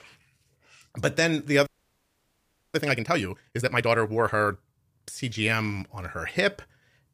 But then the other thing I can tell you is that my daughter wore her CGM on her hip